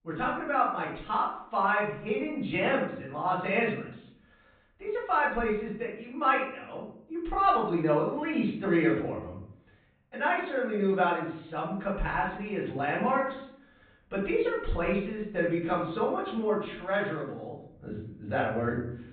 We're talking about my top five hidden gems in Los Angeles. These are five places that you might know. You probably know at least three or four of them. And I certainly knew about in some capacity as landmarks. But these are places that have become so much more treasurable. Is, is that a word?